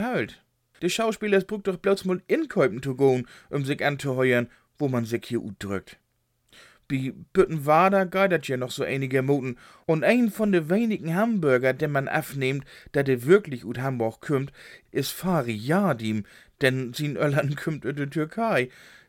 Die Schauspieler brucht doch bloß in inkäupen zu um sich anzuheuern, wo man sich hier udrückt. Büttenwader geidert ja noch so einige muten und ein von der wenigen Hamburger, den man afnimmt, der de wirklich ud Hamburg kümmt, is Fari ja denn sie in Ölland kümmt ud Türkei,